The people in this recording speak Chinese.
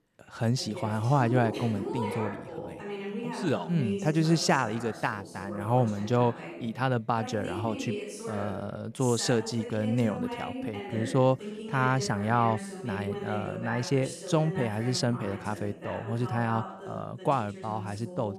很喜欢，后来就来跟我们定做礼盒。哎，哦，是哦，嗯，他就是下了一个大单，然后我们就以他的 budget，然后去。呃，做设计跟内容的调配，比如说他想要拿呃拿一些中培还是生培的咖啡豆，或是他要呃挂耳包还是豆